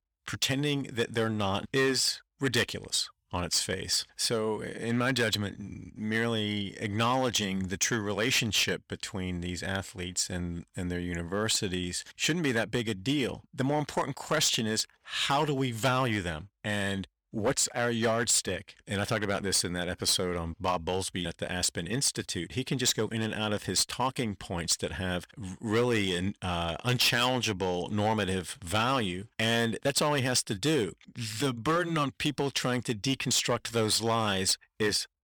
pretending that they're not is ridiculous on its face so in my judgment merely acknowledging the true relationship between these athletes and, and their universities shouldn't be that big a deal the more important question is how do we value them and What's our yardstick? And I talked about this in that episode on Bob Bowlesby at the Aspen Institute. He can just go in and out of his talking points that have really an uh, unchallengeable normative value. And that's all he has to do. The burden on people trying to deconstruct those lies is